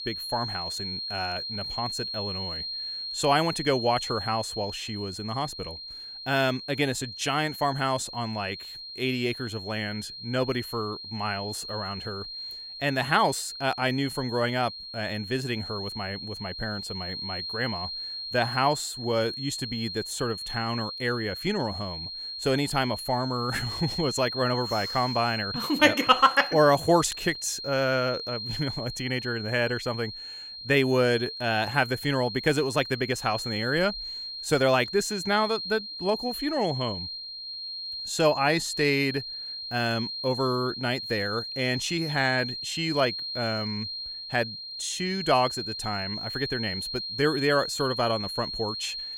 big farmhouse in uh, Neponset, Illinois. So I went to go watch her house while she was in the hospital. Um, again, it's a giant farmhouse on like 80 acres of land, nobody for miles around her and the house uh, i knew from growing up uh, and visiting her with my with my parents and my, my grandma the house was used to be the sort of town or area funeral home so anytime a farmer was like run over by a combine or, oh my you know, God. or a horse kicked uh, a, you know, a teenager in the head or something they would uh, have the funeral because it was like the biggest house in the area so they're like this is now the the local funeral home so i stayed um overnight there, and she had she like um had two dogs at the time. I forget their names, but they they are sort of out on the front porch,